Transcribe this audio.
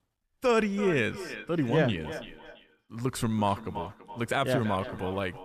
Thirty years. Thirty one yeah. years. Looks remarkable, looks absolutely yeah. remarkable. Like